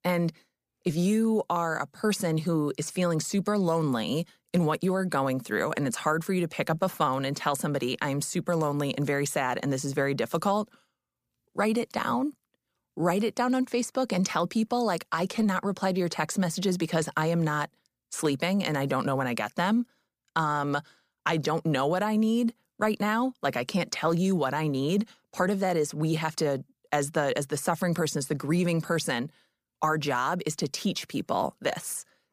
And if you are a person who is feeling super lonely in what you are going through and it's hard for you to pick up a phone and tell somebody I am super lonely and very sad and this is very difficult write it down write it down on Facebook and tell people like I cannot reply to your text messages because I am not sleeping and I don't know when I get them um I don't know what I need right now like I can't tell you what I need part of that is we have to as the as the suffering person as the grieving person our job is to teach people this